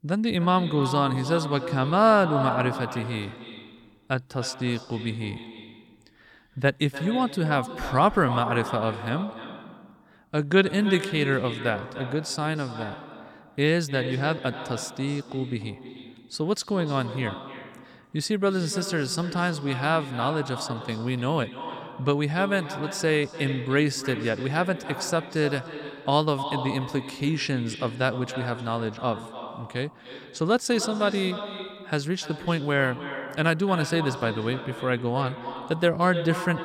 then the imam goes on he says wa مَعْرِفَتِهِ ma'rifatihi at that if you want to have proper ma'rifah of him, a good indicator of that, a good sign of that, is that you have a tastiqu So, what's going on here? You see, brothers and sisters, sometimes we have knowledge of something, we know it, but we haven't, let's say, embraced it yet. We haven't accepted all of the implications of that which we have knowledge of. Okay? So, let's say somebody has reached the point where and I do want to say this, by the way, before I go on, that there are different